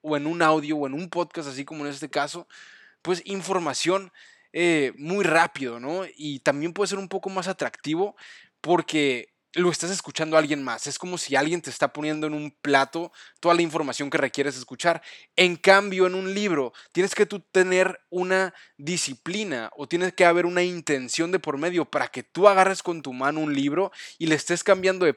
o en un audio o en un podcast, así como en este caso, pues información eh, muy rápido, ¿no? Y también puede ser un poco más atractivo porque lo estás escuchando a alguien más. Es como si alguien te está poniendo en un plato toda la información que requieres escuchar. En cambio, en un libro, tienes que tú tener una disciplina o tienes que haber una intención de por medio para que tú agarres con tu mano un libro y le estés cambiando de